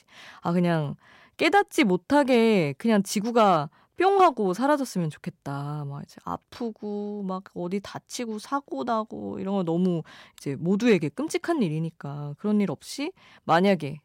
아, 그냥, 깨닫지 못하게 그냥 지구가 뿅 하고 사라졌으면 좋겠다. 막이 아프고, 막 어디 다치고 사고 나고 이런 건 너무 이제 모두에게 끔찍한 일이니까 그런 일 없이 만약에